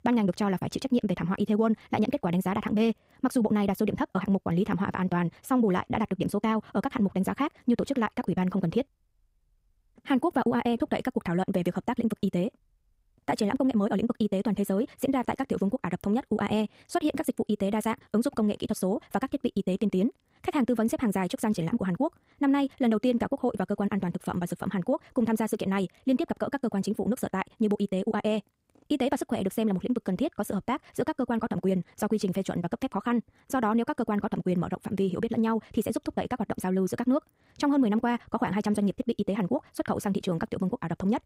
ban ngành được cho là phải chịu trách nhiệm về thảm họa Itaewon, lại nhận kết quả đánh giá đạt hạng B. Mặc dù bộ này đạt số điểm thấp ở hạng mục quản lý thảm họa và an toàn, song bù lại đã đạt được điểm số cao ở các hạng mục đánh giá khác như tổ chức lại các ủy ban không cần thiết. Hàn Quốc và UAE thúc đẩy các cuộc thảo luận về việc hợp tác lĩnh vực y tế Tại triển lãm công nghệ mới ở lĩnh vực y tế toàn thế giới diễn ra tại các tiểu vương quốc Ả Rập thống nhất UAE, xuất hiện các dịch vụ y tế đa dạng, ứng dụng công nghệ kỹ thuật số và các thiết bị y tế tiên tiến. Khách hàng tư vấn xếp hàng dài trước gian triển lãm của Hàn Quốc. Năm nay, lần đầu tiên cả quốc hội và cơ quan an toàn thực phẩm và dược phẩm Hàn Quốc cùng tham gia sự kiện này, liên tiếp gặp gỡ các cơ quan chính phủ nước sở tại như Bộ Y tế UAE. Y tế và sức khỏe được xem là một lĩnh vực cần thiết có sự hợp tác giữa các cơ quan có thẩm quyền do quy trình phê chuẩn và cấp phép khó khăn. Do đó, nếu các cơ quan có thẩm quyền mở rộng phạm vi hiểu biết lẫn nhau thì sẽ giúp thúc đẩy các hoạt động giao lưu giữa các nước. Trong hơn 10 năm qua, có khoảng 200 doanh nghiệp thiết bị y tế Hàn Quốc xuất khẩu sang thị trường các tiểu vương quốc Ả Rập thống nhất